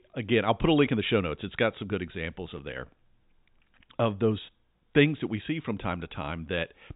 Again, I'll put a link in the show notes. It's got some good examples of there. Of those things that we see from time to time that